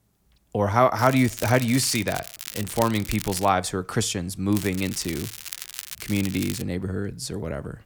or how how do you how do you see that informing people's lives who are Christians moving into communities or neighborhoods or whatever?